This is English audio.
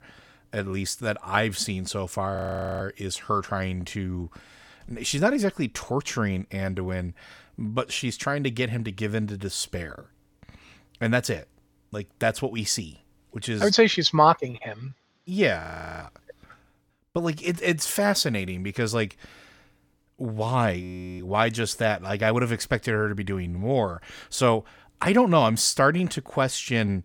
At least that I've seen so far is her trying to. She's not exactly torturing Anduin, but she's trying to get him to give into despair, and that's it. Like that's what we see. Which is, I would say she's mocking him. Yeah, but like it, it's fascinating because like why? Why just that? Like I would have expected her to be doing more. So I don't know. I'm starting to question